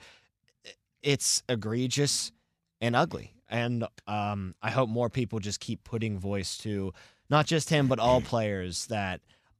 It's egregious and ugly. And um, I hope more people just keep putting voice to not just him, but all players that